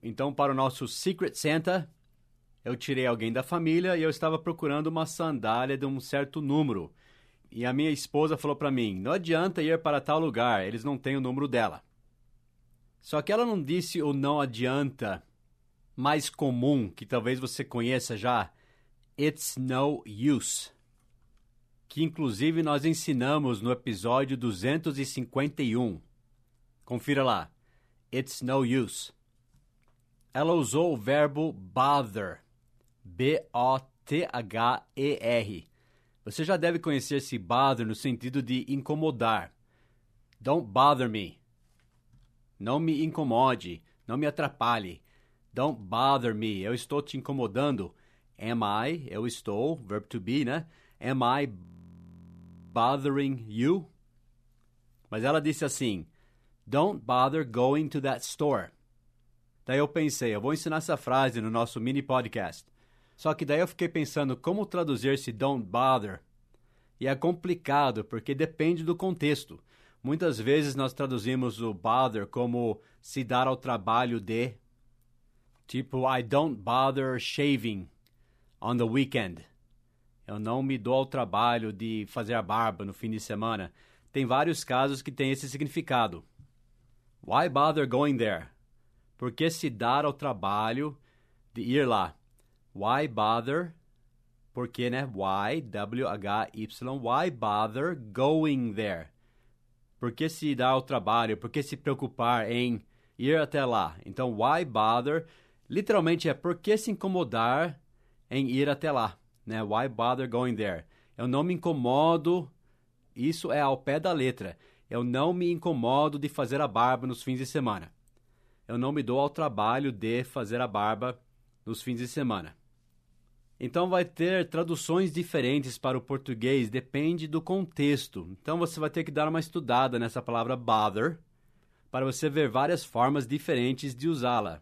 Então, para o nosso Secret Santa, eu tirei alguém da família e eu estava procurando uma sandália de um certo número. E a minha esposa falou para mim: não adianta ir para tal lugar. Eles não têm o número dela. Só que ela não disse o não adianta, mais comum que talvez você conheça já: it's no use, que inclusive nós ensinamos no episódio 251. Confira lá: it's no use. Ela usou o verbo bother, B-O-T-H-E-R. Você já deve conhecer esse bother no sentido de incomodar. Don't bother me. Não me incomode. Não me atrapalhe. Don't bother me. Eu estou te incomodando. Am I? Eu estou. Verb to be, né? Am I bothering you? Mas ela disse assim. Don't bother going to that store. Daí eu pensei. Eu vou ensinar essa frase no nosso mini podcast. Só que daí eu fiquei pensando como traduzir esse don't bother. E é complicado porque depende do contexto. Muitas vezes nós traduzimos o bother como se dar ao trabalho de. Tipo, I don't bother shaving on the weekend. Eu não me dou ao trabalho de fazer a barba no fim de semana. Tem vários casos que tem esse significado. Why bother going there? Porque se dar ao trabalho de ir lá? Why bother. Porque, né, why, W-H-Y, why bother going there? Por que se dá ao trabalho, por que se preocupar em ir até lá? Então, why bother, literalmente é por que se incomodar em ir até lá, né? Why bother going there? Eu não me incomodo, isso é ao pé da letra, eu não me incomodo de fazer a barba nos fins de semana. Eu não me dou ao trabalho de fazer a barba nos fins de semana. Então vai ter traduções diferentes para o português, depende do contexto. Então você vai ter que dar uma estudada nessa palavra bother para você ver várias formas diferentes de usá-la.